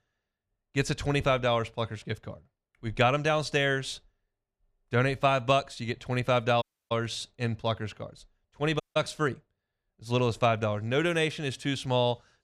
gets a $25 pluckers gift card. We've got them downstairs. Donate five bucks, you get $25 in pluckers cards. 20 bucks free, as little as $5. No donation is too small,